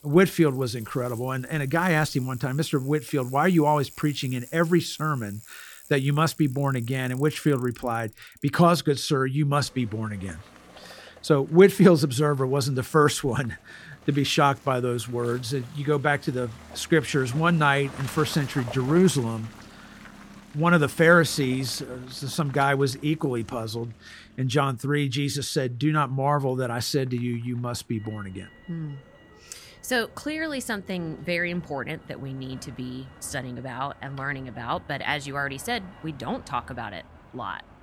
Whitfield was incredible. And, and a guy asked him one time, Mr. Whitfield, why are you always preaching in every sermon that you must be born again? And Whitfield replied, Because, good sir, you must be born again. So Whitfield's observer wasn't the first one to be shocked by those words. You go back to the scriptures. One night in first century Jerusalem, one of the Pharisees, some guy was equally puzzled. In John 3, Jesus said, Do not marvel that I said to you, you must be born again. Hmm. So clearly, something very important that we need to be studying about and learning about. But as you already said, we don't talk about it a lot.